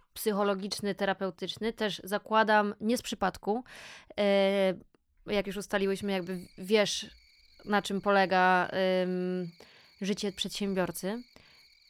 psychologiczny, terapeutyczny, też zakładam, nie z przypadku, jak już ustaliłyśmy, jakby wiesz, na czym polega życie przedsiębiorcy.